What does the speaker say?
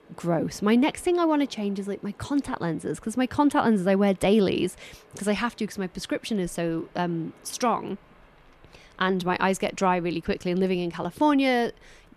gross my next thing I want to change is like my contact lenses because my contact lenses I wear dailies because I have to because my prescription is so um, strong and my eyes get dry really quickly and living in California.